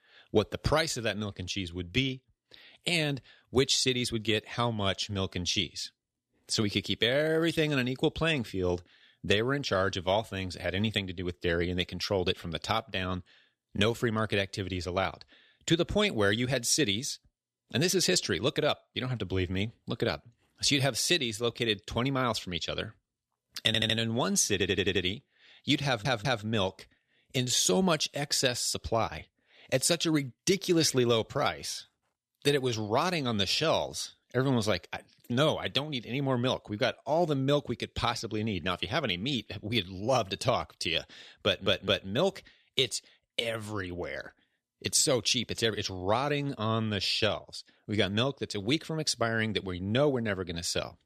what the price of that milk and cheese would be, and which cities would get how much milk and cheese. So we could keep everything on an equal playing field. They were in charge of all things that had anything to do with dairy and they controlled it from the top down. No free market activities allowed to the point where you had cities. And this is history. Look it up. You don't have to believe me. Look it up. So you'd have cities located 20 miles from each other. And in one city, you'd have milk in so much excess supply at such a ridiculously low price that it was rotting on the shelves. Everyone was like, I, no, I don't need any more milk. We've got all the milk we could possibly need. Now, if you have any meat, we'd love to talk to you, but milk, it's everywhere. It's so cheap. It's ever, it's rotting on the shelves. We got milk that's a week from expiring that we know we're never going to sell.